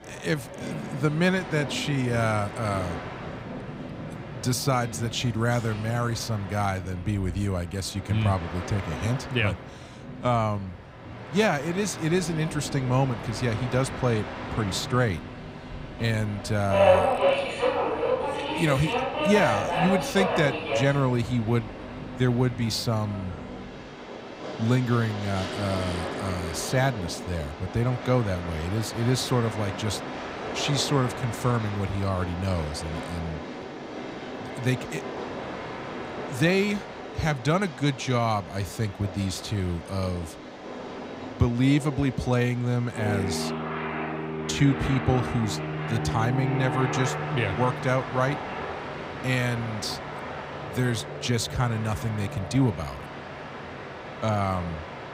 if the minute that she uh, uh, decides that she'd rather marry some guy than be with you, I guess you can mm. probably take a hint. Yeah. But, um, yeah, it is it is an interesting moment cuz yeah, he does play it pretty straight. And uh you know, he yeah, you would think that generally he would there would be some lingering uh, uh uh sadness there, but they don't go that way. It is it is sort of like just she's sort of confirming what he already knows and and they it, they have done a good job I think with these two of believably playing them as two people whose the timing never just yeah. worked out right and there's just kind of nothing they can do about it um